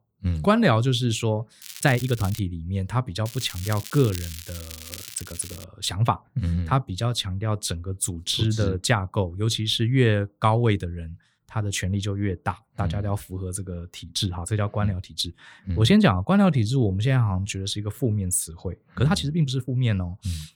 ，官僚就是说，在一个团体里面，它比较不强调个人的这个这个想法，嗯，它比较强调整个组织的架构，尤其是越高位的人，他的权力就越大，大家都要符合这个体制，哈，这個叫官僚体制。我先讲啊，官僚体制，我们现在好像觉得是一个负面词汇，可是它其实并不是负面哦